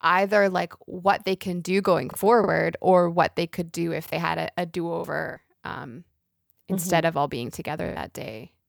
either like what they can do going forward or what they could do if they had a, a do over um, instead mm-hmm. of all being together that day.